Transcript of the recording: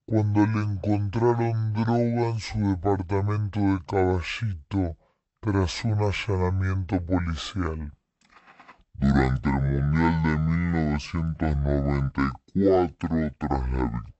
cuando le encontraron droga en su departamento de caballito tras un allanamiento policial. Durante el Mundial de 1994, tras la